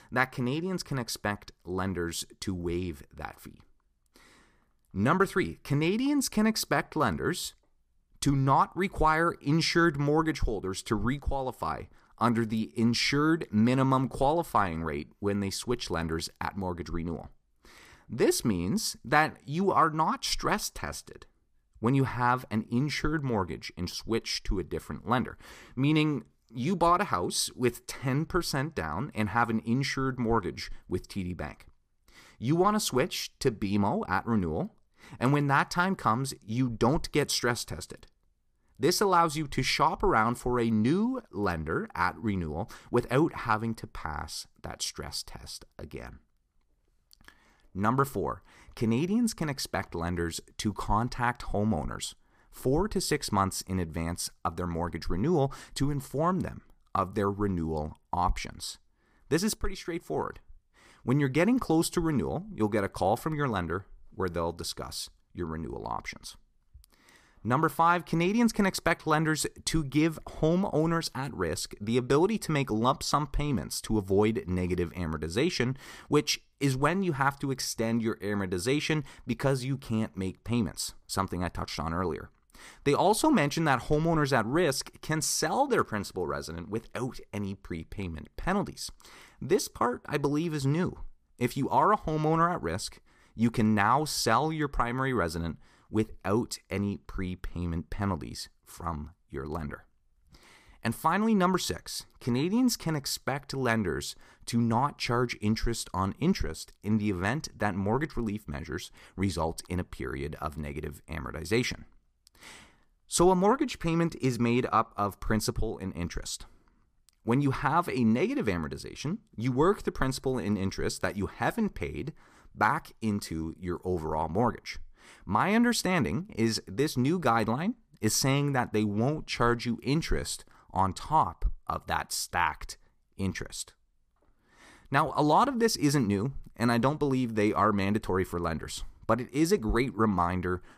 that Canadians can expect lenders to waive that fee. Number three, Canadians can expect lenders to not require insured mortgage holders to requalify under the insured minimum qualifying rate when they switch lenders at mortgage renewal. This means that you are not stress tested when you have an insured mortgage and switch to a different lender, meaning you bought a house with 10% down and have an insured mortgage with TD Bank. You want to switch to BMO at renewal, and when that time comes, you don't get stress tested. This allows you to shop around for a new lender at renewal without having to pass that stress test again. Number four, Canadians can expect lenders to contact homeowners four to six months in advance of their mortgage renewal to inform them of their renewal options. This is pretty straightforward. When you're getting close to renewal, you'll get a call from your lender where they'll discuss your renewal options. Number five, Canadians can expect lenders to give homeowners at risk the ability to make lump sum payments to avoid negative amortization, which is when you have to extend your amortization because you can't make payments, something I touched on earlier. They also mentioned that homeowners at risk can sell their principal resident without any prepayment penalties. This part, I believe, is new. If you are a homeowner at risk, you can now sell your primary resident without any prepayment penalties from your lender. And finally, number six, Canadians can expect lenders to not charge interest on interest in the event that mortgage relief measures result in a period of negative amortization. So, a mortgage payment is made up of principal and interest. When you have a negative amortization, you work the principal and interest that you haven't paid back into your overall mortgage. My understanding is this new guideline is saying that they won't charge you interest. On top of that stacked interest. Now, a lot of this isn't new, and I don't believe they are mandatory for lenders, but it is a great reminder